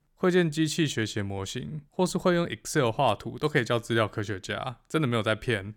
会建机器学习模型，或是会用 Excel 画图，都可以叫资料科学家。真的没有在骗